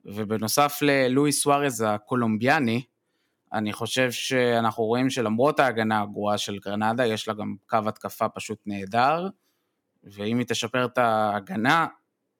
ובנוסף ללואיס סוארז, הקולומביאני, אני חושב שאנחנו רואים שלמרות ההגנה הגרועה של גרנדה, יש לה גם קו התקפה פשוט נהדר, ואם היא תשפר את ההגנה,